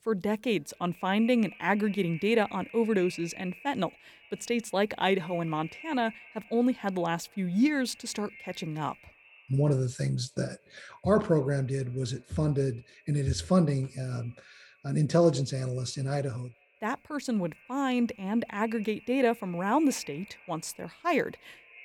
for decades on finding and aggregating data on overdoses and fentanyl, but states like Idaho and Montana have only had the last few years to start catching up one of the things that our program did was it funded and it is funding um, an intelligence analyst in Idaho that person would find and aggregate data from around the state once they're hired